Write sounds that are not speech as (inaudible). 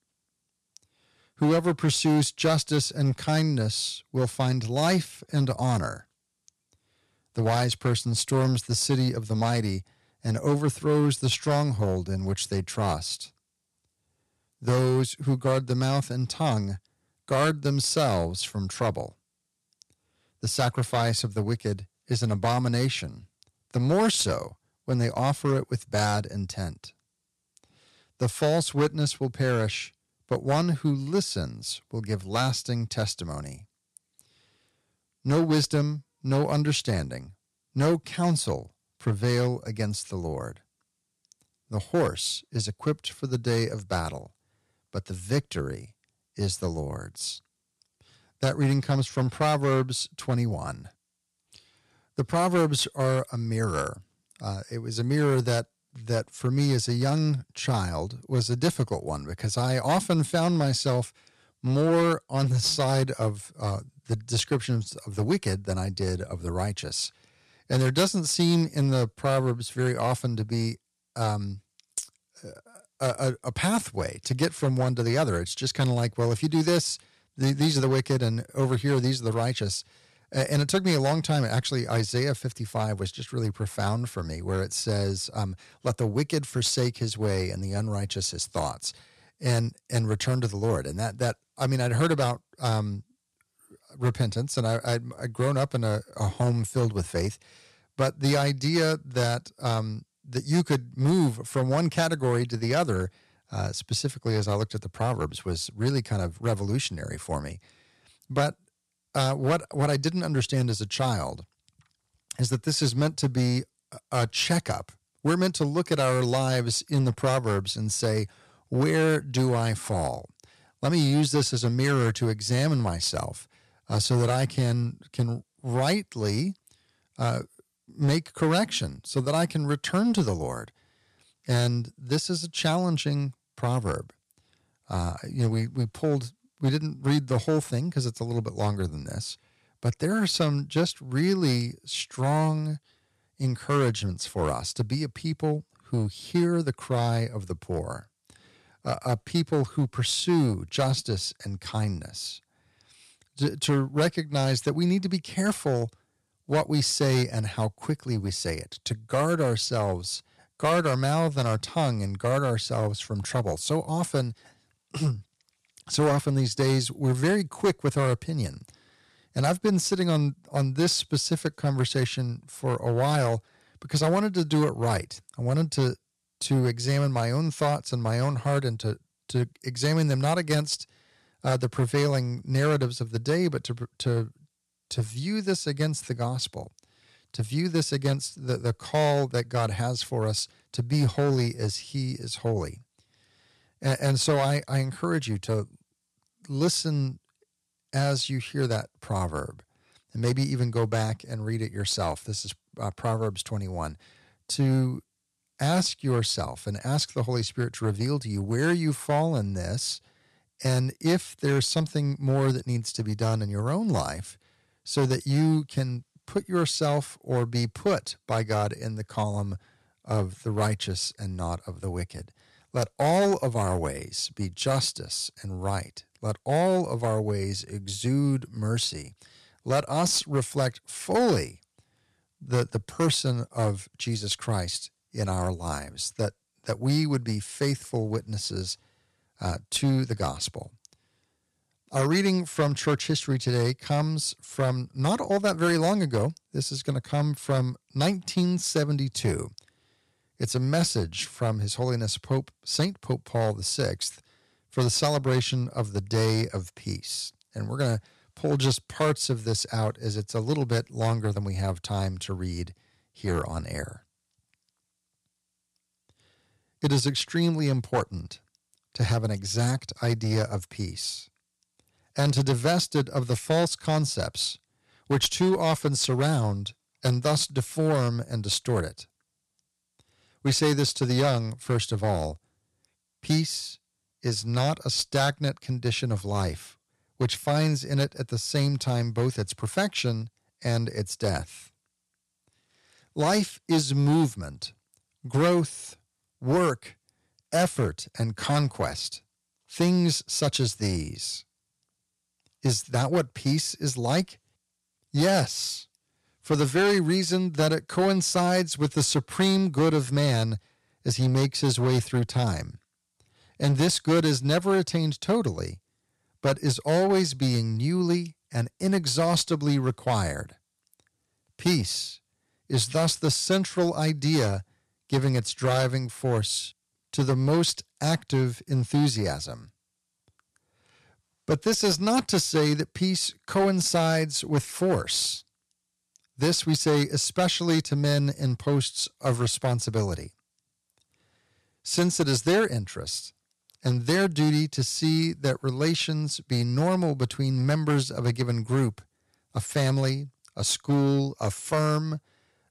Whoever pursues justice and kindness will find life and honor. The wise person storms the city of the mighty and overthrows the stronghold in which they trust. Those who guard the mouth and tongue guard themselves from trouble. The sacrifice of the wicked is an abomination, the more so. When they offer it with bad intent, the false witness will perish, but one who listens will give lasting testimony. No wisdom, no understanding, no counsel prevail against the Lord. The horse is equipped for the day of battle, but the victory is the Lord's. That reading comes from Proverbs 21. The Proverbs are a mirror. Uh, it was a mirror that, that for me as a young child, was a difficult one because I often found myself more on the side of uh, the descriptions of the wicked than I did of the righteous, and there doesn't seem in the proverbs very often to be um, a, a, a pathway to get from one to the other. It's just kind of like, well, if you do this, th- these are the wicked, and over here, these are the righteous. And it took me a long time. Actually, Isaiah fifty-five was just really profound for me, where it says, um, "Let the wicked forsake his way, and the unrighteous his thoughts, and and return to the Lord." And that that I mean, I'd heard about um, repentance, and I, I'd, I'd grown up in a, a home filled with faith, but the idea that um, that you could move from one category to the other, uh, specifically as I looked at the proverbs, was really kind of revolutionary for me, but. Uh, what what i didn't understand as a child is that this is meant to be a checkup we're meant to look at our lives in the proverbs and say where do i fall let me use this as a mirror to examine myself uh, so that i can can rightly uh, make correction so that i can return to the lord and this is a challenging proverb uh, you know we, we pulled we didn't read the whole thing because it's a little bit longer than this, but there are some just really strong encouragements for us to be a people who hear the cry of the poor, uh, a people who pursue justice and kindness, to, to recognize that we need to be careful what we say and how quickly we say it, to guard ourselves, guard our mouth and our tongue, and guard ourselves from trouble. So often, (clears throat) So often these days we're very quick with our opinion, and I've been sitting on, on this specific conversation for a while because I wanted to do it right. I wanted to to examine my own thoughts and my own heart, and to to examine them not against uh, the prevailing narratives of the day, but to to to view this against the gospel, to view this against the, the call that God has for us to be holy as He is holy. And so I, I encourage you to listen as you hear that proverb, and maybe even go back and read it yourself. This is uh, Proverbs 21. To ask yourself and ask the Holy Spirit to reveal to you where you fall in this, and if there's something more that needs to be done in your own life so that you can put yourself or be put by God in the column of the righteous and not of the wicked let all of our ways be justice and right let all of our ways exude mercy let us reflect fully the, the person of jesus christ in our lives that that we would be faithful witnesses uh, to the gospel our reading from church history today comes from not all that very long ago this is going to come from 1972 it's a message from His Holiness Pope, Saint Pope Paul VI for the celebration of the Day of Peace. And we're going to pull just parts of this out as it's a little bit longer than we have time to read here on air. It is extremely important to have an exact idea of peace and to divest it of the false concepts which too often surround and thus deform and distort it. We say this to the young, first of all. Peace is not a stagnant condition of life, which finds in it at the same time both its perfection and its death. Life is movement, growth, work, effort, and conquest, things such as these. Is that what peace is like? Yes. For the very reason that it coincides with the supreme good of man as he makes his way through time. And this good is never attained totally, but is always being newly and inexhaustibly required. Peace is thus the central idea giving its driving force to the most active enthusiasm. But this is not to say that peace coincides with force. This we say especially to men in posts of responsibility. Since it is their interest and their duty to see that relations be normal between members of a given group a family, a school, a firm,